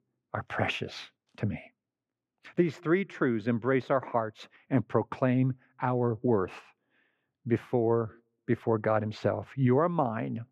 are precious to me these three truths embrace our hearts and proclaim our worth before before god himself you are mine